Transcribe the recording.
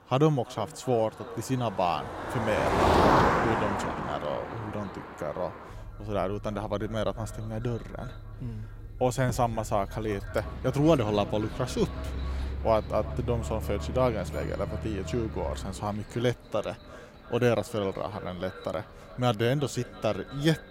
har de också haft svårt att till sina barn förmedla mm. hur de känner och hur de tycker. och, och så där, Utan det har varit mer att man stänger dörren. Mm. Och sen samma sak, har lite, jag tror att det håller på att luckras upp. Och att, att de som föds i dagens läge, eller för 10-20 år sedan, så har mycket lättare. Och deras föräldrar har en lättare. Men att det ändå sitter